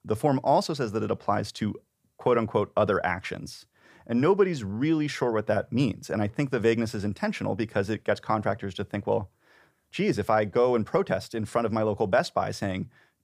The form also says that it applies to quote unquote other actions. And nobody's really sure what that means. And I think the vagueness is intentional because it gets contractors to think, well, geez, if I go and protest in front of my local Best Buy saying,